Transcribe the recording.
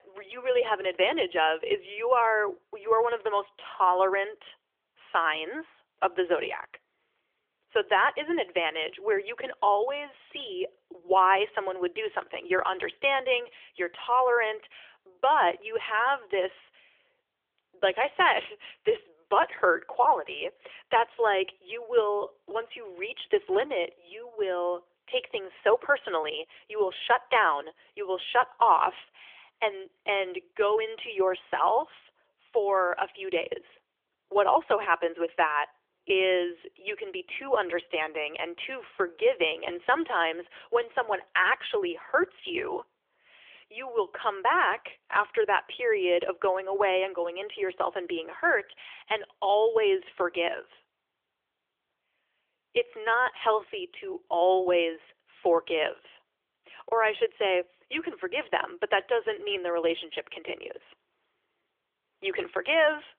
you really have an advantage of is you are you are one of the most tolerant signs of the zodiac. So that is an advantage where you can always see why someone would do something. You're understanding, you're tolerant, but you have this like I said, this butt hurt quality that's like you will once you reach this limit, you will take things so personally you will shut down you will shut off and and go into yourself for a few days what also happens with that is you can be too understanding and too forgiving and sometimes when someone actually hurts you you will come back after that period of going away and going into yourself and being hurt and always forgive it's not healthy to always forgive. Or I should say, you can forgive them, but that doesn't mean the relationship continues. You can forgive,